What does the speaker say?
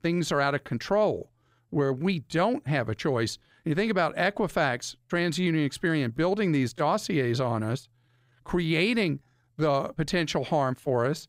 things are out of control where we don't have a choice. And you think about equifax, transunion experience, building these dossiers on us, creating the potential harm for us,